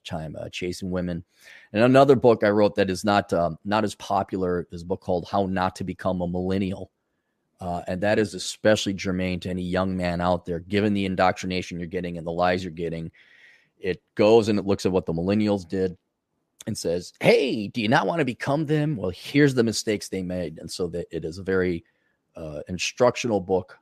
time uh, chasing women. And another book I wrote that is not um, not as popular is a book called How Not to Become a Millennial, uh, and that is especially germane to any young man out there. Given the indoctrination you're getting and the lies you're getting, it goes and it looks at what the millennials did. And says, hey, do you not want to become them? Well, here's the mistakes they made. And so that it is a very uh, instructional book